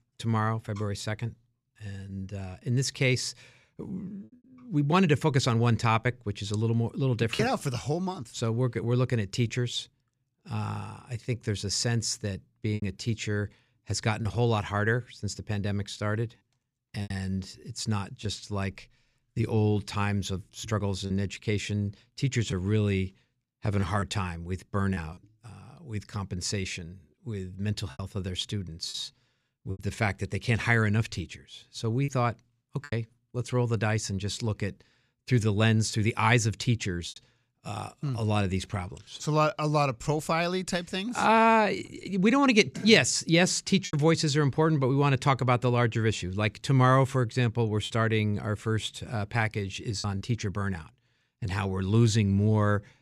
tomorrow, February second. And uh, in this case, we wanted to focus on one topic, which is a little more, little different. Get out for the whole month. So we're we're looking at teachers. Uh, I think there's a sense that being a teacher has gotten a whole lot harder since the pandemic started, and it's not just like the old times of struggles in education. Teachers are really having a hard time with burnout, uh, with compensation, with mental health of their students with the fact that they can't hire enough teachers. So we thought, okay, let's roll the dice and just look at, through the lens, through the eyes of teachers, uh, mm. a lot of these problems. So a lot, a lot of profile type things? Uh, we don't want to get, yes, yes, teacher voices are important, but we want to talk about the larger issue. Like tomorrow, for example, we're starting, our first uh, package is on teacher burnout and how we're losing more